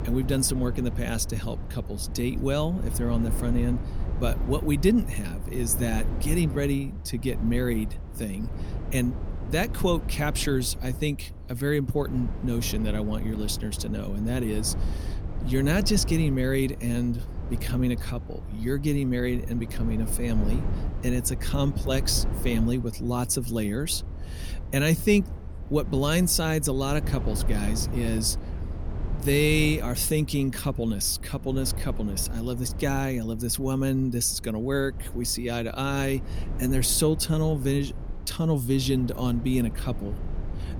And we've done some work in the past to help couples date well if they're on the front end. But what we didn't have is that getting ready to get married thing. And that quote captures, I think, a very important notion that I want your listeners to know. And that is you're not just getting married and Becoming a couple, you're getting married and becoming a family, and it's a complex family with lots of layers. And I think what blindsides a lot of couples, guys, is they are thinking coupleness, coupleness, coupleness. I love this guy. I love this woman. This is going to work. We see eye to eye, and they're soul tunnel, tunnel visioned on being a couple.